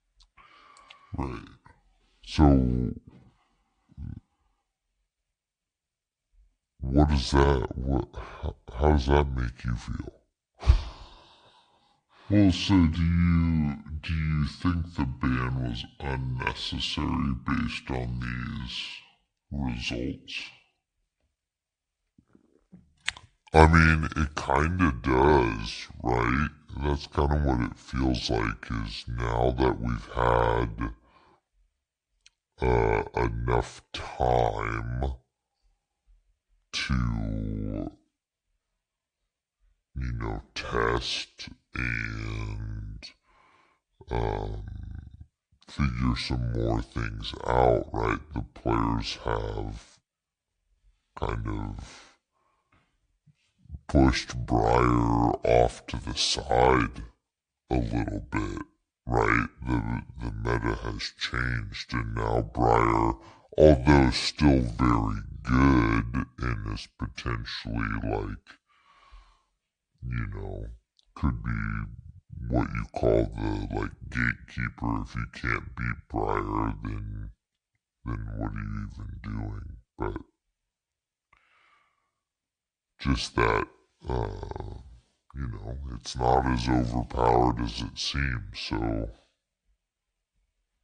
right so what does that what how does that make you feel well so do you do you think the ban was unnecessary based on these results i mean it kind of does right that's kind of what it feels like is now that we've had uh, enough time to you know test and um figure some more things out right the players have kind of pushed Briar off to the side a little bit, right? The the meta has changed and now Briar, although still very good and is potentially like, you know, could be what you call the like gatekeeper. If you can't beat Briar then then what are you even doing? But just that uh you know, it's not as overpowered as it seems. So